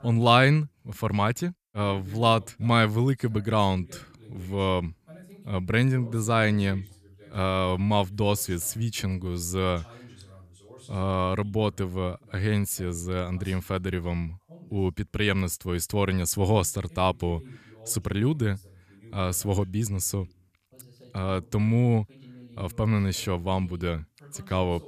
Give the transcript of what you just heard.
онлайн-форматі. Влад має великий бекграунд в брендинг дизайні мав досвід свічингу з роботи в агенції з Андрієм Федорів у підприємництво і створення свого стартапу Суперлюди, свого бізнесу. Тому впевнений, що вам буде. Цікаво